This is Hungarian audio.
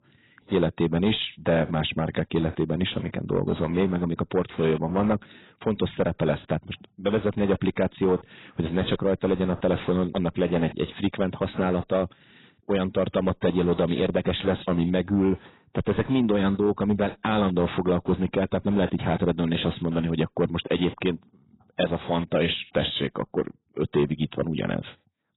életében is, de más márkák életében is, amiken dolgozom még, meg amik a portfólióban vannak, fontos szerepe lesz. Tehát most bevezetni egy applikációt, hogy ez ne csak rajta legyen a telefonon, annak legyen egy, egy frekvent használata, olyan tartalmat tegyél oda, ami érdekes lesz, ami megül. Tehát ezek mind olyan dolgok, amivel állandóan foglalkozni kell, tehát nem lehet így hátradönni és azt mondani, hogy akkor most egyébként ez a fanta, és tessék, akkor öt évig itt van ugyanez.